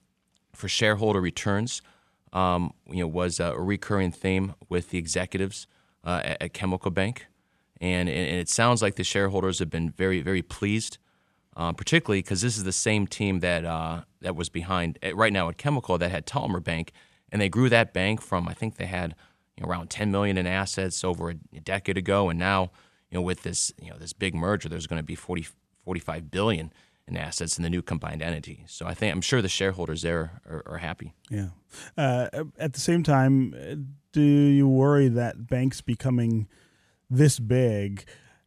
for shareholder returns. Um, you know, was a recurring theme with the executives uh, at, at Chemical Bank, and, and it sounds like the shareholders have been very very pleased, uh, particularly because this is the same team that uh, that was behind at, right now at Chemical that had Talmer Bank, and they grew that bank from I think they had you know, around 10 million in assets over a decade ago, and now you know with this you know this big merger, there's going to be 40 45 billion. And assets in the new combined entity so I think I'm sure the shareholders there are, are, are happy yeah uh, at the same time do you worry that banks becoming this big